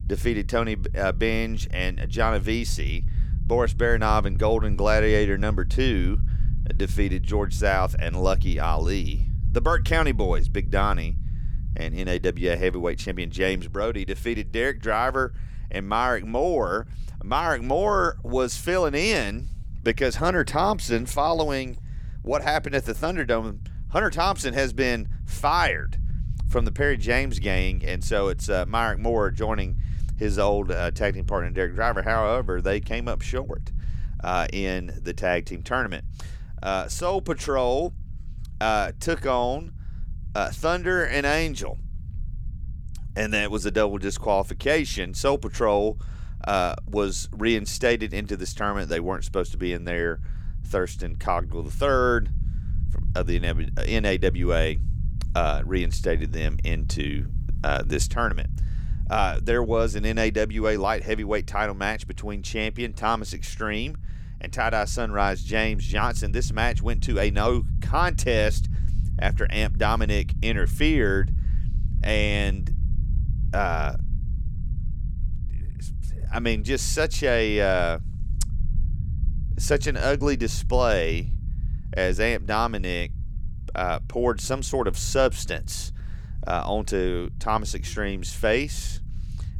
Defeated Tony Binge and John Avisi. Boris Barinov and Golden Gladiator Number Two defeated George South and Lucky Ali. The Burke County Boys, Big Donnie, and NAWA Heavyweight Champion James Brody defeated Derek Driver and Myrick Moore. Myrick Moore was filling in because Hunter Thompson, following what happened at the Thunderdome, Hunter Thompson has been fired. From the Perry James gang, and so it's uh, Myrick Moore joining his old uh, tag team partner Derek Driver. However, they came up short uh, in the tag team tournament. Uh, Soul Patrol uh, took on uh, Thunder and Angel, and that was a double disqualification. Soul Patrol uh, was reinstated into this tournament; they weren't supposed to be in there. Thurston Coggle the Third from of the NAWA. Uh, reinstated them into uh, this tournament uh, there was an nawa light heavyweight title match between champion thomas extreme and tie dye sunrise james johnson this match went to a no contest after amp dominic interfered and uh, i mean just such a uh, such an ugly display as amp dominic uh, poured some sort of substance uh, onto Thomas Extreme's face,